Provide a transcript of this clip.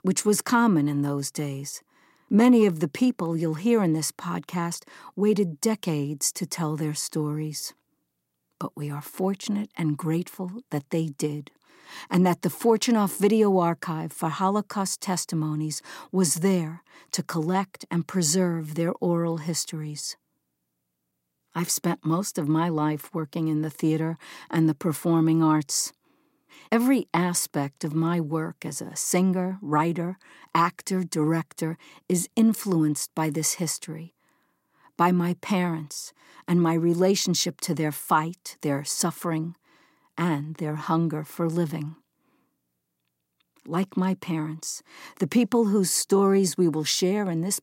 which was common in those days many of the people you'll hear in this podcast waited decades to tell their stories but we are fortunate and grateful that they did and that the fortunoff video archive for holocaust testimonies was there to collect and preserve their oral histories I've spent most of my life working in the theater and the performing arts. Every aspect of my work as a singer, writer, actor, director is influenced by this history, by my parents and my relationship to their fight, their suffering, and their hunger for living. Like my parents, the people whose stories we will share in this